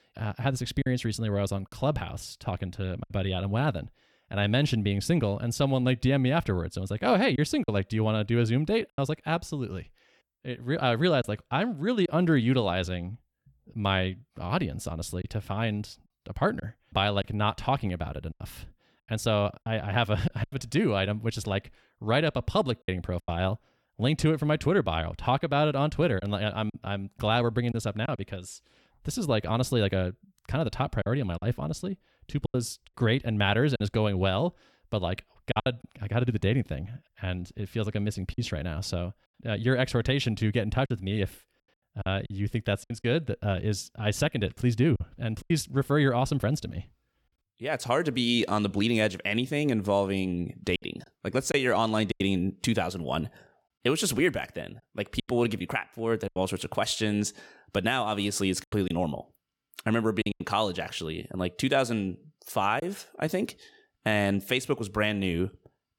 Uh, I had this experience recently where I was on Clubhouse talking to my buddy Adam Wathen. and I mentioned being single, and someone like DM'd me afterwards, and was like, "Oh hey, you're single. Like, do you want to do a Zoom date?" And I was like, "Absolutely." It re- I realized like I'm really underutilizing my audience. Honestly, to find. A partner by like not talking about it enough, and so I i have a i have a to-do item which is like write up a public dating profile, link to it from my Twitter bio, talk about it on Twitter, and like, I'm I'm glad we're bringing this up now because this is like honestly like a kind of the top priority in my life honestly. Tuple is great and matters and is going well, but like gotta I gotta do the dating thing, and it feels like a missing piece right now. So uh, your exhortation to get in touch with me if. Uh, you think that seems good uh, is i second it please do and please refer your awesome friends to me yeah it's hard to be on the bleeding edge of anything involving dating like let's say you're online dating in 2001 it was just weird back then like people would give you crap for it they'd have all sorts of questions but now obviously it's completely normal i remember being in college actually in like 2005 i think and facebook was brand new